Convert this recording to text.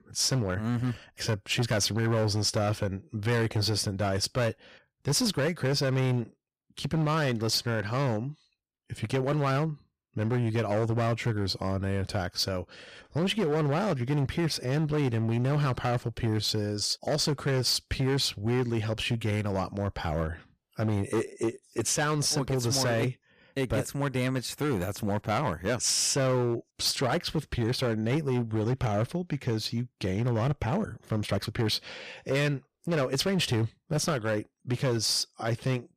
It's similar, mm-hmm. except she's got some rerolls and stuff and very consistent dice. But this is great, Chris. I mean, keep in mind, listener at home, if you get one wild, Remember, you get all the wild triggers on an attack. So as once as you get one wild, you're getting Pierce and Bleed, and we know how powerful Pierce is. Also, Chris, Pierce weirdly helps you gain a lot more power. I mean, it it, it sounds simple well, it to more, say. It, it but, gets more damage through. That's more power, yeah. So strikes with Pierce are innately really powerful because you gain a lot of power from strikes with pierce. And you know, it's range two. That's not great because I think